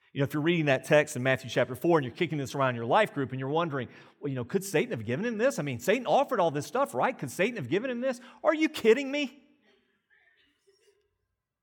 You know, if you're reading that text in Matthew chapter 4 and you're kicking this around in your life group and you're wondering, well, you know, could Satan have given him this? I mean, Satan offered all this stuff, right? Could Satan have given him this? Are you kidding me?